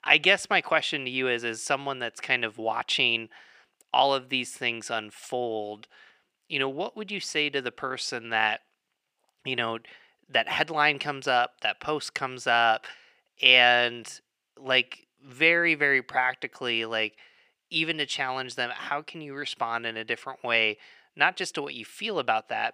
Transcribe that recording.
I guess my question to you is as someone that's kind of watching all of these things unfold, you know, what would you say to the person that, you know, that headline comes up, that post comes up, and like very, very practically, like, even to challenge them, how can you respond in a different way? Not just to what you feel about that,